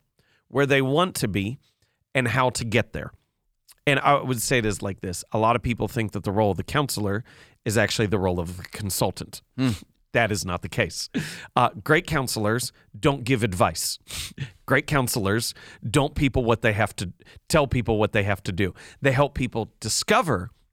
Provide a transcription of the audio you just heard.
where they want to be, and how to get there. And I would say it is like this a lot of people think that the role of the counselor is actually the role of the consultant. That is not the case. Uh, great counselors don't give advice. great counselors don't people what they have to tell people what they have to do. They help people discover